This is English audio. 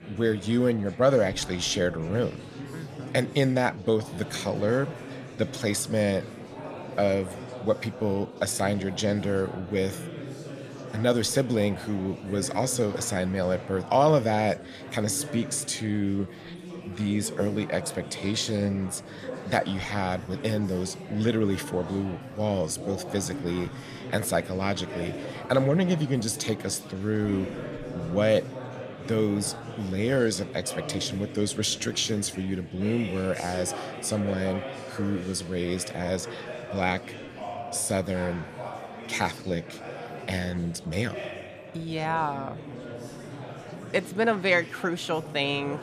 where you and your brother actually shared a room. Mm-hmm. And in that, both the color, the placement of what people assigned your gender with another sibling who was also assigned male at birth, all of that kind of speaks to. These early expectations that you had within those literally four blue walls, both physically and psychologically. And I'm wondering if you can just take us through what those layers of expectation, what those restrictions for you to bloom were as someone who was raised as Black, Southern, Catholic, and male. Yeah. It's been a very crucial thing